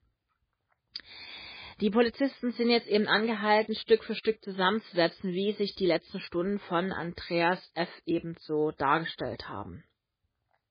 Die Polizisten sind jetzt eben angehalten, Stück für Stück zusammenzusetzen, wie sich die letzten Stunden von Andreas F. ebenso dargestellt haben.